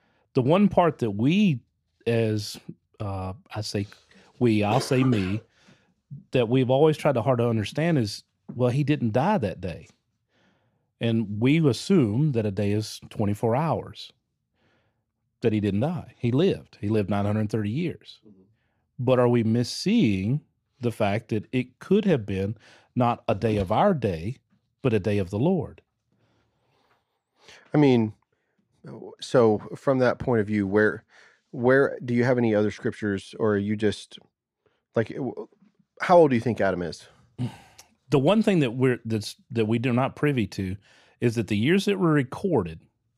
the one part that we as uh I say we I'll say me that we've always tried to hard to understand is well he didn't die that day and we assume that a day is 24 hours that he didn't die he lived he lived 930 years mm-hmm. but are we misseeing the fact that it could have been not a day of our day but a day of the lord i mean so from that point of view where where do you have any other scriptures or are you just like how old do you think adam is the one thing that we're that's that we do not privy to is that the years that were recorded